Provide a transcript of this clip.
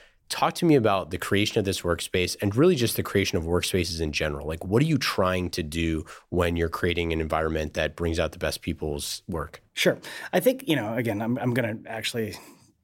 talk to me about the creation of this workspace and really just the creation of workspaces in general like what are you trying to do when you're creating an environment that brings out the best people's work Sure I think you know again I'm I'm going to actually